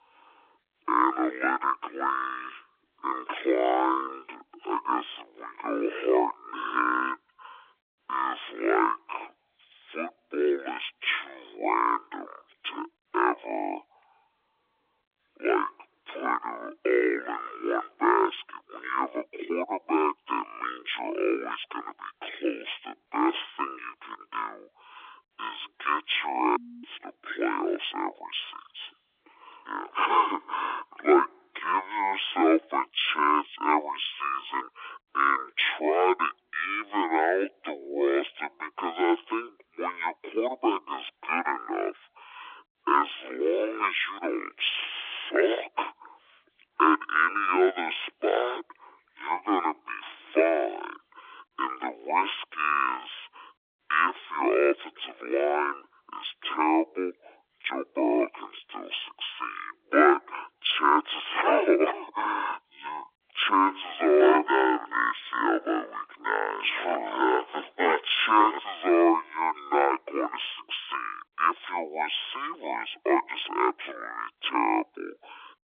analytically inclined i guess if we go heart and head is like football is too random to ever like, put it all in one basket. When you have a quarterback that means you're always gonna be close, the best thing you can do is get your ass to the playoffs every season. Yeah. like, give yourself a chance every season and try to even out the roster because I think when your quarterback is good enough, as long as you don't suck at any other spot, you're gonna be fine. And the risk is, if your offensive line is terrible, Joe Burrow can still succeed. But chances are you chances you are might not have an ACL by week nine. True. Like but chances are you're not going to succeed. If your receivers are just absolutely terrible,